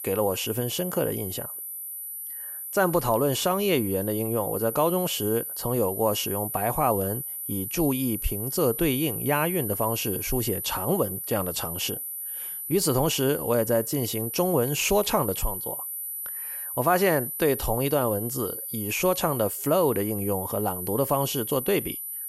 给了我十分深刻的印象。暂不讨论商业语言的应用。我在高中时曾有过使用白话文以注意平仄对应、押韵的方式书写长文这样的尝试。与此同时，我也在进行中文说唱的创作。我发现，对同一段文字以说唱的 flow 的应用和朗读的方式做对比